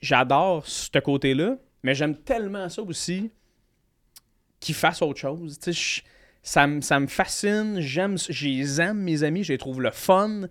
J'adore ce côté-là, mais j'aime tellement ça aussi qu'ils fassent autre chose. Ça, ça me fascine. J'aime, j'y aime, mes amis, j'ai trouve le fun